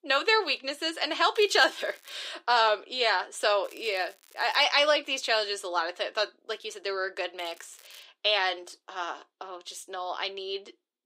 Know their weaknesses, and help each other. Um, yeah. So yeah, I, I I like these challenges a lot. of thought, like you said, they were a good mix. And uh, oh, just no. I need